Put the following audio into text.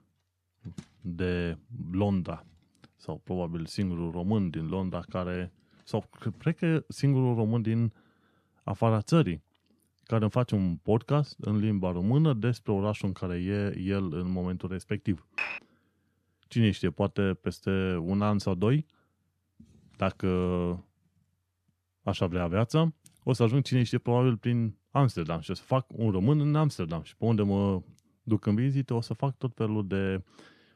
de Londra. Sau probabil singurul român din Londra care... Sau cred că singurul român din afara țării care îmi face un podcast în limba română despre orașul în care e el în momentul respectiv. Cine știe, poate peste un an sau doi, dacă așa vrea viața, o să ajung cine știe probabil prin Amsterdam și o să fac un român în Amsterdam și pe unde mă duc în vizită o să fac tot felul de